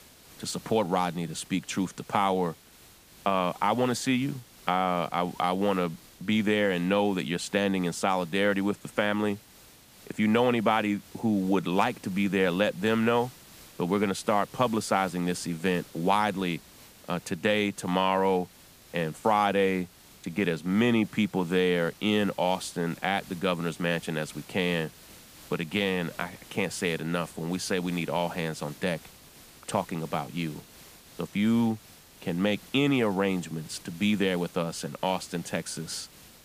to support Rodney to speak truth to power. Uh, I want to see you. Uh, I I want to be there and know that you're standing in solidarity with the family. If you know anybody who would like to be there, let them know. But we're going to start publicizing this event widely uh, today, tomorrow, and Friday to get as many people there in Austin at the Governor's Mansion as we can. But again, I can't say it enough. When we say we need all hands on deck, I'm talking about you. So if you can make any arrangements to be there with us in Austin, Texas,